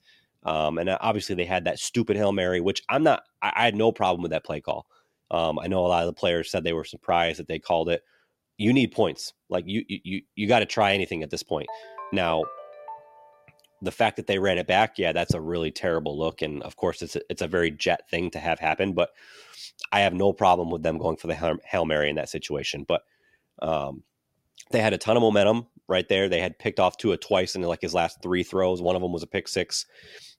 um and obviously they had that stupid Hail mary which i'm not I, I had no problem with that play call um i know a lot of the players said they were surprised that they called it you need points like you you you, you got to try anything at this point now the fact that they ran it back yeah that's a really terrible look and of course it's a, it's a very jet thing to have happen but i have no problem with them going for the Hail, Hail mary in that situation but um they had a ton of momentum right there they had picked off two at twice in like his last three throws one of them was a pick six